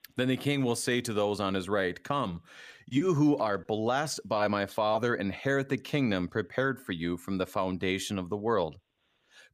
Then the king will say to those on his right, Come, you who are blessed by my father, inherit the kingdom prepared for you from the foundation of the world.